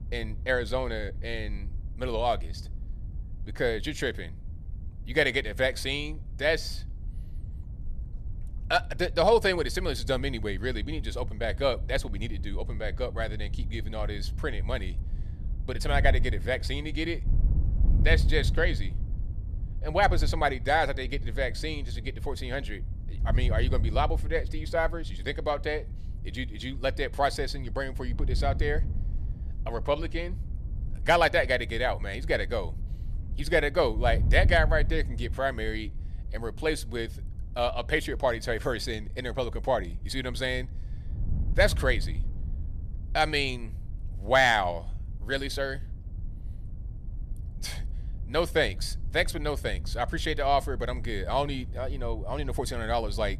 in Arizona in middle of August because you're tripping. You got to get the vaccine. That's uh, th- the whole thing with the stimulus is dumb anyway. Really, we need to just open back up. That's what we need to do: open back up rather than keep giving all this printed money. But the time I got to get a vaccine to get it, that's just crazy. And what happens if somebody dies after they get the vaccine just to get the fourteen hundred? I mean, are you going to be liable for that, Steve Stivers? Did you should think about that? Did you did you let that process in your brain before you put this out there? A Republican a guy like that got to get out, man. He's got to go. He's got to go. Like that guy right there can get primary and replaced with. Uh, a patriot party type person in the Republican Party. You see what I'm saying? That's crazy. I mean, wow, really, sir? no, thanks. Thanks, for no thanks. I appreciate the offer, but I'm good. I only not uh, you know, I don't need fourteen hundred dollars.